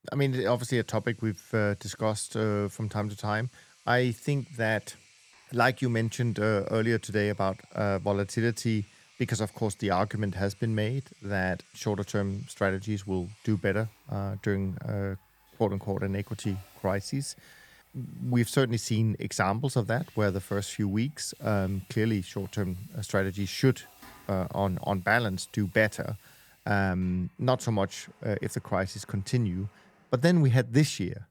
I mean, obviously a topic we've uh, discussed uh, from time to time. I think that, like you mentioned uh, earlier today about uh, volatility, because of course the argument has been made that shorter term strategies will do better uh, during quote unquote an equity crisis. We've certainly seen examples of that, where the first few weeks, um, clearly short-term strategies should, uh, on on balance, do better. Um, not so much uh, if the crisis continue, but then we had this year,